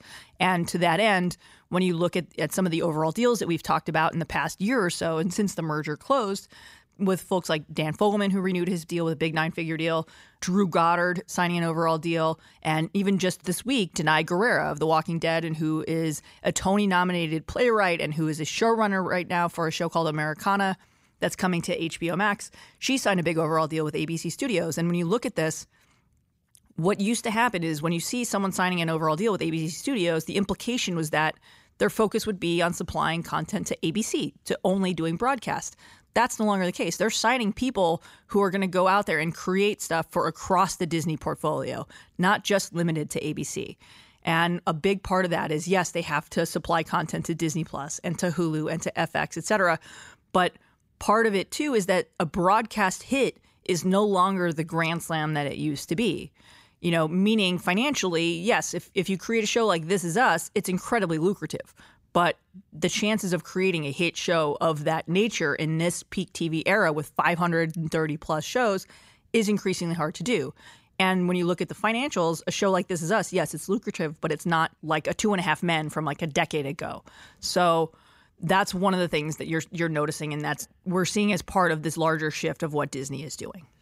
And to that end, when you look at, at some of the overall deals that we've talked about in the past year or so and since the merger closed with folks like Dan Fogelman who renewed his deal with a big nine figure deal, Drew Goddard signing an overall deal, and even just this week, Denai Guerrera of The Walking Dead and who is a Tony nominated playwright and who is a showrunner right now for a show called Americana that's coming to HBO Max, she signed a big overall deal with ABC Studios. And when you look at this, what used to happen is when you see someone signing an overall deal with ABC Studios, the implication was that their focus would be on supplying content to ABC, to only doing broadcast that's no longer the case. They're signing people who are going to go out there and create stuff for across the Disney portfolio, not just limited to ABC. And a big part of that is, yes, they have to supply content to Disney Plus and to Hulu and to FX, et cetera. But part of it, too, is that a broadcast hit is no longer the Grand Slam that it used to be. You know, meaning financially, yes, if, if you create a show like This Is Us, it's incredibly lucrative. But the chances of creating a hit show of that nature in this peak TV era, with 530 plus shows, is increasingly hard to do. And when you look at the financials, a show like This Is Us, yes, it's lucrative, but it's not like a Two and a Half Men from like a decade ago. So that's one of the things that you're, you're noticing, and that's we're seeing as part of this larger shift of what Disney is doing.